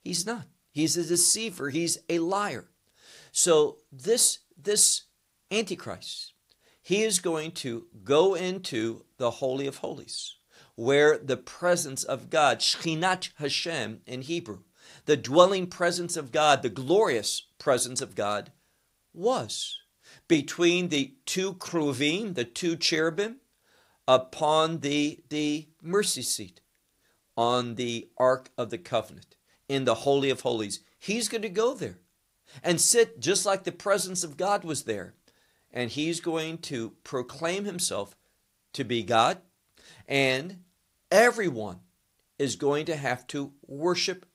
He's not. He's a deceiver. He's a liar. So this this antichrist, he is going to go into the holy of holies where the presence of god Shinach hashem in hebrew the dwelling presence of god the glorious presence of god was between the two cherubim the two cherubim upon the the mercy seat on the ark of the covenant in the holy of holies he's going to go there and sit just like the presence of god was there and he's going to proclaim himself to be god and Everyone is going to have to worship